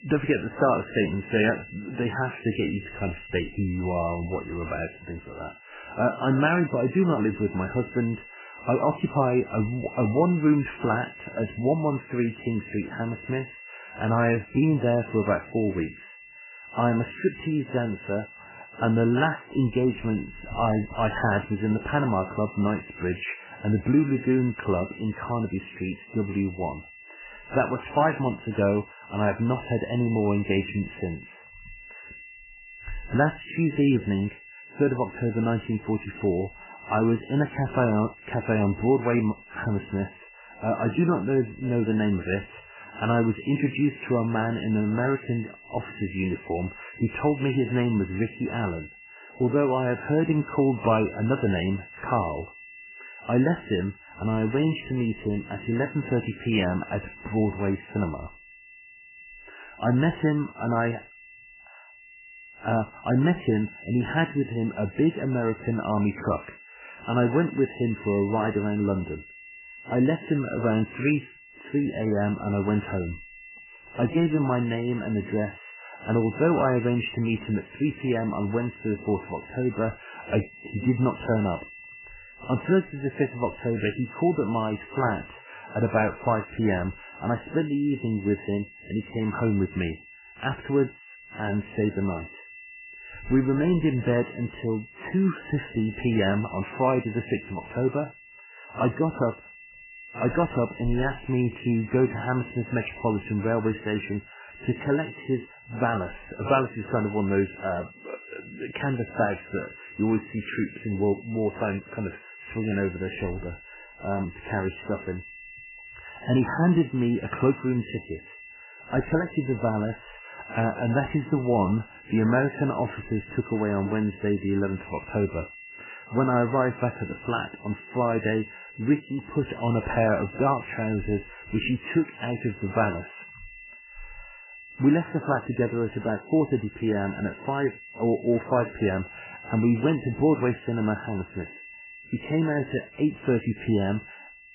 don't forget the start of the statements. They uh, they have to get you to kind of state who you are and what you're about and things like that. Uh, I'm married, but I do not live with my husband. I occupy a a one roomed flat at one one three King Street, Hammersmith, and I have been there for about four weeks. I am a striptease dancer and the last engagements i i had was in the panama club knightsbridge and the blue lagoon club in carnaby street w1 that was 5 months ago and i have not had any more engagements since last tuesday evening 3rd of october 1944 i was in a cafe, cafe on broadway hammersmith uh, i do not know, know the name of it and i was introduced to a man in an american officer's uniform who told me his name was ricky allen although i have heard him called by another name carl i left him and i arranged to meet him at 11.30pm at broadway cinema i met him and i uh, I met him, and he had with him a big American army truck, and I went with him for a ride around London. I left him around three three a.m. and I went home. I gave him my name and address, and although I arranged to meet him at three p.m. on Wednesday, the fourth of October, I, he did not turn up. On Thursday, the fifth of October, he called at my flat at about five p.m., and I spent the evening with him, and he came home with me afterwards and stayed the night. We remained in bed until 2:50 p.m. on Friday, the sixth of October. I got up. I got up, and he asked me to go to Hammersmith Metropolitan Railway Station to collect his valise. A valise is kind of one of those uh, canvas bags that you always see troops in war- wartime kind of swinging over their shoulder um, to carry stuff in. And he handed me a cloakroom ticket. I collected the valise, uh, and that is the one the American officers took away on Wednesday, the eleventh of October. When I arrived back at the flat on Friday, Ricky put on a pair of dark trousers which he took out of the valise. We left the flat together at about four thirty p.m. and at five or, or five p.m., and we went to Broadway Cinema, Hammersmith. We came out at eight thirty p.m.